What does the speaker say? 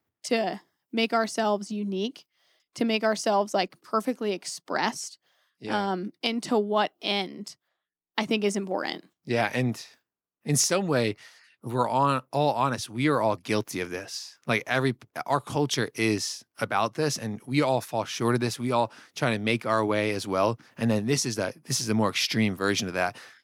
To make ourselves unique, to make ourselves like perfectly expressed. Yeah. Um, and to what end I think is important. Yeah. And in some way, we're on all honest, we are all guilty of this. Like every our culture is about this and we all fall short of this. We all try to make our way as well. And then this is the this is a more extreme version of that.